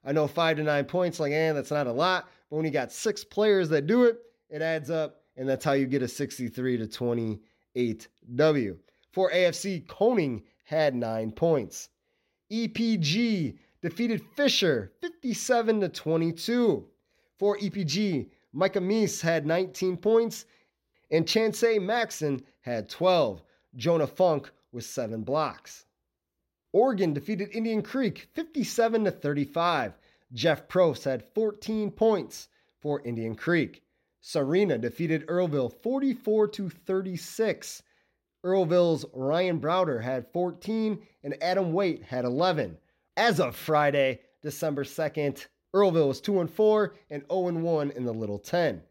I know five to nine points, like, and eh, that's not a lot, but when you got six players that do it, it adds up, and that's how you get a 63 to 28 W. For AFC, Coning had nine points. EPG. Defeated Fisher 57 22. For EPG, Micah Meese had 19 points and Chance Maxson had 12. Jonah Funk was 7 blocks. Oregon defeated Indian Creek 57 35. Jeff Prost had 14 points for Indian Creek. Serena defeated Earlville 44 36. Earlville's Ryan Browder had 14 and Adam Waite had 11. As of Friday, December 2nd, Earlville was 2-4 and 0-1 and and in the little 10.